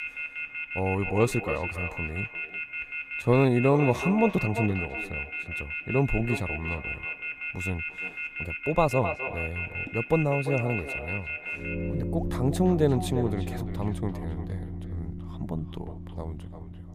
어, 이거 뭐였을까요 그 상품이 저는 이런거 한 번도 당첨된 적 없어요 진짜 이런 복이 잘 없나봐요 무슨 이렇게 뽑아서 네, 뭐 몇번 나오세요 하는 거 있잖아요. 근데 꼭 당첨되는 친구들은 계속 당첨되는데 이 저는 한 번도 받아본 적이